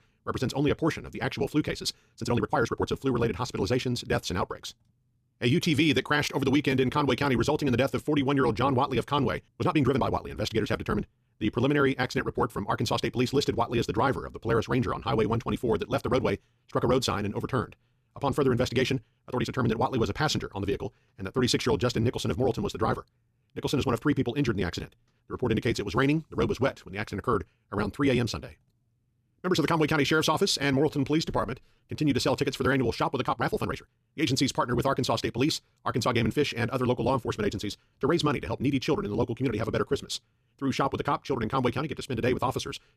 represents only a portion of the actual flu cases, since it only requires reports of flu related hospitalizations, deaths, and outbreaks. A UTV that crashed over the weekend in Conway County, resulting in the death of 41-year-old John Watley of Conway, was not being driven by Watley. Investigators have determined the preliminary accident report from Arkansas State Police listed Watley as the driver of the Polaris Ranger on Highway 124 that left the roadway, struck a road sign, and overturned. Upon further investigation, authorities determined that Watley was a passenger on the vehicle, and that 36-year-old Justin Nicholson of Morrilton was the driver. Nicholson is one of three people injured in the accident. The report indicates it was raining; the road was wet when the accident occurred, around 3 a.m. Sunday. Members of the Conway County Sheriff's Office and Morrilton Police Department continue to sell tickets for their annual "Shop with a Cop" raffle fundraiser. The agencies partner with Arkansas State Police, Arkansas Game and Fish, and other local law enforcement agencies to raise money to help needy children in the local community have a better Christmas. Through Shop with the Cop, children in Conway County get to spend a day with officers